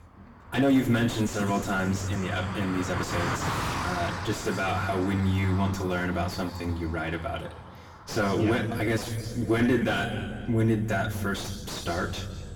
I know you've mentioned several times in the ep- in these episodes uh, just about how when you want to learn about something, you write about it. So yeah. when, I guess when did that when did that first start?